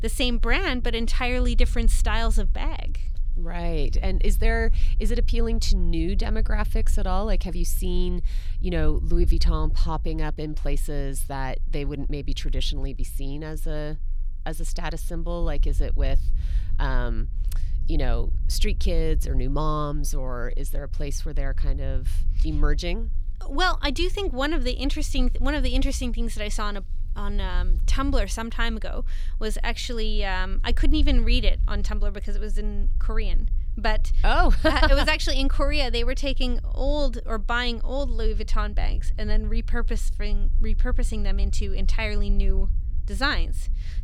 the same brand but entirely different styles of bag right and is there is it appealing to new demographics at all like have you seen you know louis vuitton popping up in places that they wouldn't maybe traditionally be seen as a as a status symbol like is it with um, you know street kids or new moms or is there a place where they're kind of emerging well i do think one of the interesting one of the interesting things that i saw in a on um, Tumblr, some time ago, was actually um, I couldn't even read it on Tumblr because it was in Korean. But Oh it was actually in Korea. They were taking old or buying old Louis Vuitton bags and then repurposing repurposing them into entirely new designs.